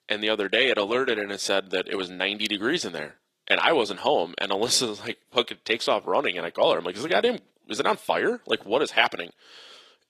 and the other day it alerted and it said that it was ninety degrees in there and I wasn't home and Alyssa's like it takes off running and I call her I'm like is the goddamn is it on fire like what is happening,